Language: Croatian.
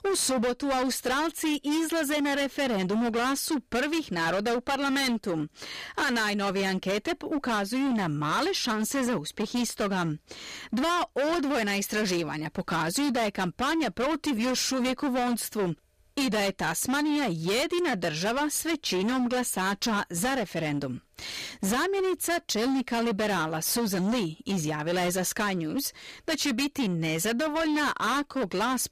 U subotu Australci izlaze na referendum o glasu prvih naroda u parlamentu, a najnovije ankete ukazuju na male šanse za uspjeh istoga. Dva odvojena istraživanja pokazuju da je kampanja protiv još uvijek u vontstvu i da je Tasmanija jedina država s većinom glasača za referendum. Zamjenica čelnika liberala Susan Lee izjavila je za Sky News da će biti nezadovoljna ako glas